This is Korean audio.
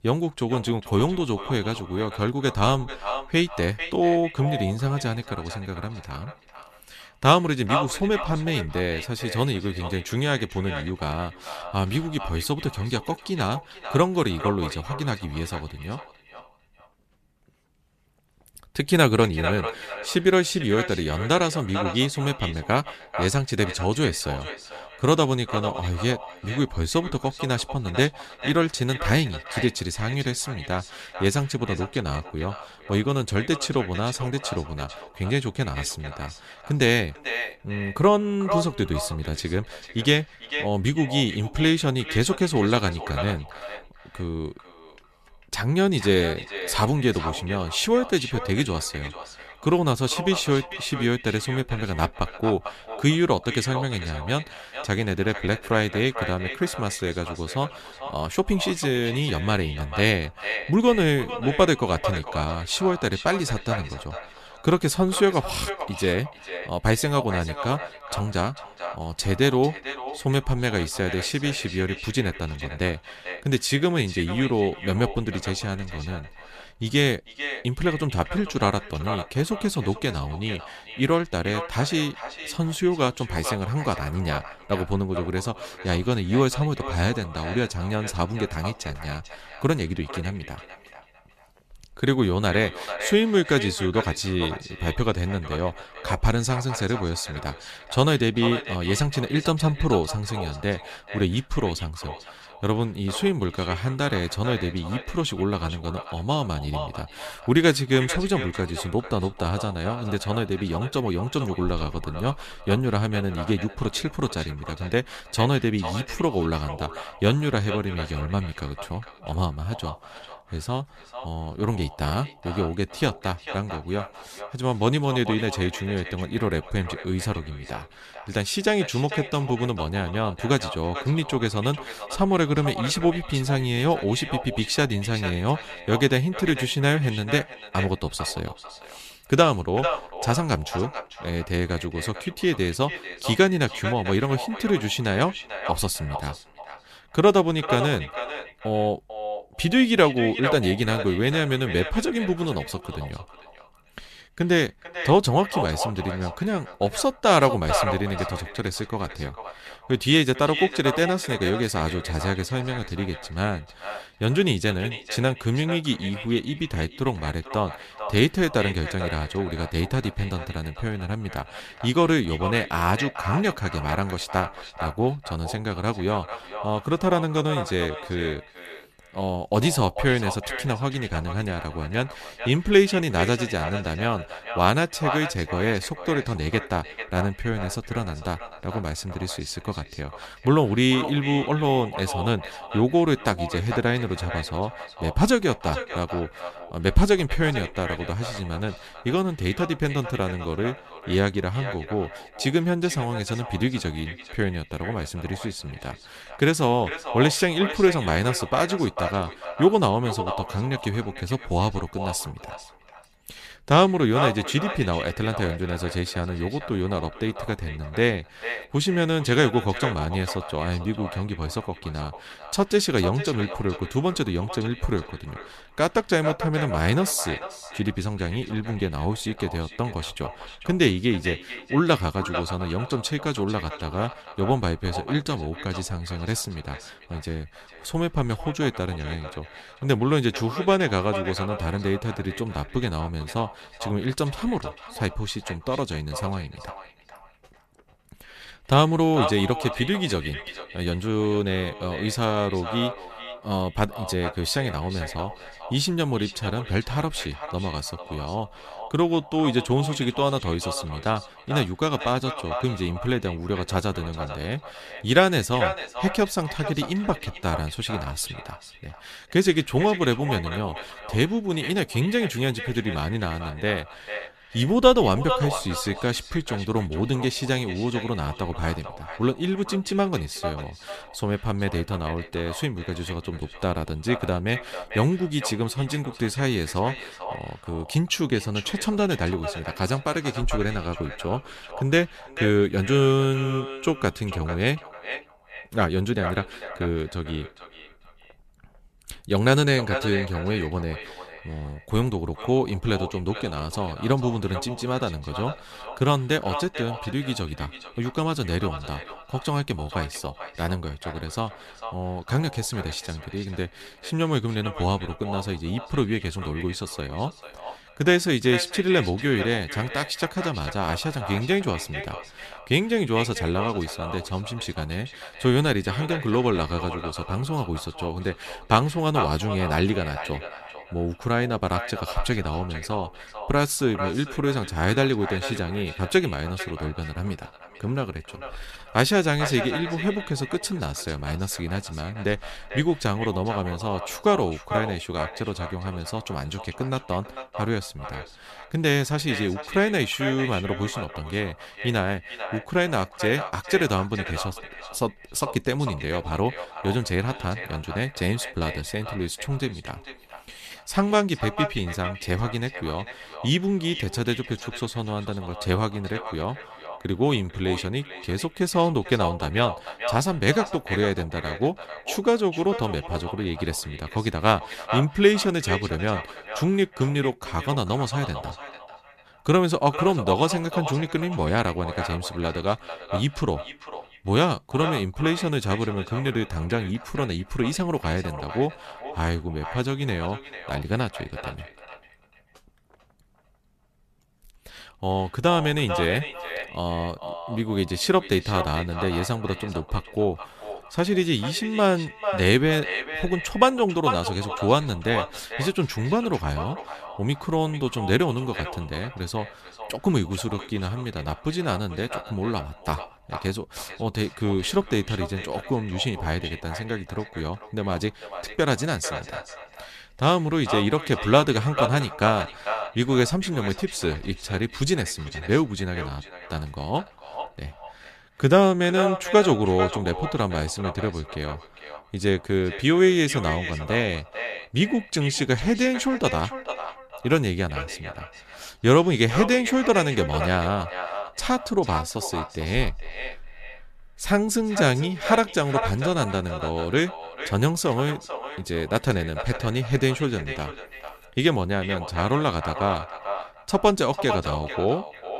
영국 쪽은 지금 고용도 좋고 해가지고요 결국에 다음 회의 때또 금리를 인상하지 않을까라고 생각을 합니다. 다음으로 이제 미국 소매 판매인데, 사실 저는 이걸 굉장히 중요하게 보는 이유가, 아, 미국이 벌써부터 경기가 꺾이나? 그런 거를 이걸로 이제 확인하기 위해서거든요. 특히나 그런 이유는 11월, 12월 달에 연달아서 미국이 소매 판매가 예상치 대비 저조했어요. 그러다 보니까는 아, 이게 미국이 벌써부터 꺾이나 싶었는데 1월 치는 다행히 기대치를 상회를 했습니다. 예상치보다 높게 나왔고요. 뭐 이거는 절대치로 보나 상대치로 보나 굉장히 좋게 나왔습니다. 근데 음 그런 분석들도 있습니다. 지금 이게 어 미국이 인플레이션이 계속해서 올라가니까는 그 작년 이제 4분기에도 보시면 10월 때 지표 되게 좋았어요. 그러고 나서 12월 12월 달에 소매 판매가 나빴고 그 이유를 어떻게 설명했냐면 자기네들의 블랙 프라이데이 그 다음에 크리스마스 해가지고서 쇼핑 시즌이 연말에 있는데 물건을 못 받을 것 같으니까 10월 달에 빨리 샀다는 거죠. 그렇게 선수요가 확 이제 발생하고 나니까 정작 제대로. 소매 판매가 있어야 돼 12, 12월이 부진했다는 건데 근데 지금은 이제 이유로 몇몇 분들이 제시하는 거는 이게 인플레가 좀 잡힐 줄 알았더니 계속해서 높게 나오니 1월 달에 다시 선수요가 좀 발생을 한것 아니냐라고 보는 거죠 그래서 야 이거는 2월, 3월도 봐야 된다 우리가 작년 4분기 당했지 않냐 그런 얘기도 있긴 합니다 그리고 요 날에 수입물가 지수도 같이 발표가 됐는데요. 가파른 상승세를 보였습니다. 전월 대비 예상치는 1.3% 상승이었는데, 무려 2% 상승. 여러분, 이 수입물가가 한 달에 전월 대비 2%씩 올라가는 거는 어마어마한 일입니다. 우리가 지금 소비자 물가 지수 높다 높다 하잖아요. 근데 전월 대비 0.5, 0.6 올라가거든요. 연유라 하면은 이게 6%, 7% 짜리입니다. 근데 전월 대비 2%가 올라간다. 연유라 해버리면 이게 얼마입니까? 그렇죠 어마어마하죠. 그래서, 어, 요런 게 있다. 여기 5개 튀었다라는 거고요. 하지만 뭐니 뭐니 해도 이날 제일 중요했던 건 1월 f m c 의사록입니다. 일단 시장이 주목했던 부분은 뭐냐면 두 가지죠. 금리 쪽에서는 3월에 그러면 25bp 인상이에요. 50bp 빅샷 인상이에요. 여기에 대한 힌트를 주시나요? 했는데 아무것도 없었어요. 그다음으로 자산 감축에 대해 가지고서 QT에 대해서 기간이나 규모 뭐 이런 걸 힌트를 주시나요? 없었습니다. 그러다 보니까는 어 비둘기라고 일단 얘기는 한 거예요. 왜냐하면 매파적인 부분은 없었거든요. 근데 더 정확히 말씀드리면 그냥 없었다 라고 말씀드리는 게더 적절했을 것 같아요. 그 뒤에 이제 따로 꼭지를 떼놨으니까 여기에서 아주 자세하게 설명을 드리겠지만, 연준이 이제는 지난 금융위기 이후에 입이 닿도록 말했던 데이터에 따른 결정이라 하죠. 우리가 데이터 디펜던트라는 표현을 합니다. 이거를 요번에 아주 강력하게 말한 것이다 라고 저는 생각을 하고요. 어 그렇다라는 거는 이제 그, 어, 어디서 표현해서 특히나 확인이 가능하냐라고 하면, 인플레이션이 낮아지지 않는다면, 완화책을 제거에 속도를 더 내겠다라는 표현에서 드러난다라고 말씀드릴 수 있을 것 같아요. 물론, 우리 일부 언론에서는 요거를 딱 이제 헤드라인으로 잡아서 매파적이었다라고, 매파적인 표현이었다라고도 하시지만은, 이거는 데이터 디펜던트라는 거를 이야기를한 거고, 지금 현재 상황에서는 비둘기적인 표현이었다라고 말씀드릴 수 있습니다. 그래서, 원래 시장1% 이상 마이너스 빠지고 있다가, 요거 나오면서부터 강력히 회복해서 보합으로 끝났습니다. 다음으로 요날 이제 GDP나와 애틀란타 연준에서 제시하는 요것도 요날 업데이트가 됐는데, 보시면은 제가 요거 걱정 많이 했었죠. 아이, 미국 경기 벌써 꺾이나. 첫 제시가 0.1%였고, 두 번째도 0.1%였거든요. 까딱 잘못하면 은 마이너스. GDP 성장이 1분기에 나올 수 있게 되었던 것이죠. 근데 이게 이제 올라가가지고서는 0.7까지 올라갔다가, 요번 발표에서 1.5까지 상승을 했습니다. 이제 소매판매 호조에 따른 영향이죠. 근데 물론 이제 주후반에 가가지고서는 다른 데이터들이 좀 나쁘게 나오면서, 지금 1.3으로 사이포시 좀 떨어져 있는 상황입니다. 다음으로 이제 이렇게 비둘기적인 연준의 의사록이, 이제 그 시장에 나오면서, 20년 모입찰은별탈 없이 넘어갔었고요. 그러고 또 이제 좋은 소식이 또 하나 더 있었습니다. 이날 유가가 빠졌죠. 그럼 이제 인플레에 대한 우려가 잦아드는 건데 이란에서 핵협상 타결이 임박했다라는 소식이 나왔습니다. 네. 그래서 이제 종합을 해보면요. 대부분이 이날 굉장히 중요한 지표들이 많이 나왔는데 이보다도 완벽할 수 있을까 싶을 정도로 모든 게 시장이 우호적으로 나왔다고 봐야 됩니다. 물론 일부 찜찜한 건 있어요. 뭐 소매 판매 데이터 나올 때 수입 물가 지수가 좀 높다라든지 그 다음에 영국이 지금 선진국들 사이에서 어그 긴축에서는 최첨단에 달리고 있습니다. 가장 빠르게 긴축을 해 나가고 있죠. 근데 그 연준 쪽 같은 경우에 아 연준이 아니라 그 저기 영란은행 같은 경우에 요번에 고용도 그렇고, 인플레도 좀 높게 나와서, 이런 부분들은 찜찜하다는 거죠. 그런데, 어쨌든, 비둘기적이다. 유가마저 내려온다. 걱정할 게 뭐가 있어. 라는 거였죠. 그래서, 어, 강력했습니다. 시장들이. 근데, 10년물 금리는 보합으로 끝나서, 이제 2% 위에 계속 놀고 있었어요. 그다에서, 이제, 17일날 목요일에 장딱 시작하자마자, 아시아장 굉장히 좋았습니다. 굉장히 좋아서 잘 나가고 있었는데, 점심시간에, 저 요날 이제 한경 글로벌 나가가지고서 방송하고 있었죠. 근데, 방송하는 와중에 난리가 났죠. 뭐 우크라이나 발악재가 갑자기 나오면서 플러스 뭐1% 이상 잘 달리고 있던 시장이 갑자기 마이너스로 돌변을 합니다. 급락을 했죠. 아시아 장에서 이게 일부 회복해서 끝은 났어요. 마이너스긴 하지만. 근데 미국 장으로 넘어가면서 추가로 우크라이나 이슈가 악재로 작용하면서 좀안 좋게 끝났던 하루였습니다. 근데 사실 이제 우크라이나 이슈만으로 볼 수는 없던 게 이날 우크라이나 악재 악재를 더한 분이 계셨었기 때문인데요. 바로 요즘 제일 핫한 연준의 제임스 블라드 세인트루이스 총재입니다. 상반기 100bp 인상 재확인했고요. 2분기 대차대조표 축소 선호한다는 걸 재확인을 했고요. 그리고 인플레이션이 계속해서 높게 나온다면 자산 매각도 고려해야 된다라고 추가적으로 더 매파적으로 얘기를 했습니다. 거기다가 인플레이션을 잡으려면 중립금리로 가거나 넘어서야 된다. 그러면서 어 그럼 너가 생각한 중립금리 뭐야? 라고 하니까 제임스 블라드가 2%. 뭐야? 그러면 인플레이션을 잡으려면 금리를 당장 2%나 2% 이상으로 가야 된다고? 아이고, 매파적이네요. 난리가 났죠, 이것 때문에. 어, 그 다음에는 이제, 어, 미국의 이제 실업데이터가 나왔는데 예상보다 좀 높았고, 사실 이제 20만 4배 혹은 초반 정도로 나서 계속 좋았는데, 이제 좀 중반으로 가요. 오미크론도 좀 내려오는 것 같은데, 그래서 조금 의구스럽기는 합니다. 나쁘진 않은데 조금 올라왔다. 계속 어 데이, 그 실업 데이터를 이제 조금 유심히 봐야 되겠다는 생각이 들었고요 근데 뭐 아직 특별하진 않습니다 다음으로 이제 이렇게 블라드가 한건 하니까 미국의 30년 뭐의 팁스 입찰이 부진했습니다 매우 부진하게 나왔다는 거 네. 그 다음에는 추가적으로 좀 레포트를 한번 말씀을 드려볼게요 이제 그 BOA에서 나온 건데 미국 증시가 헤드 앤 숄더다 이런 얘기가 나왔습니다 여러분 이게 헤드 앤 숄더라는 게 뭐냐 차트로 봤었을 때 상승장이 하락장으로 반전한다는 거를 전형성을 이제 나타내는 패턴이 헤드 앤 숄더입니다. 이게 뭐냐면 잘 올라가다가 첫 번째 어깨가 나오고